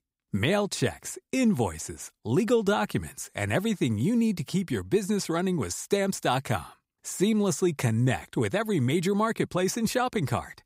Mail checks, invoices, legal documents, and everything you need to keep your business running with stamps.com seamlessly connect with every major marketplace and shopping cart.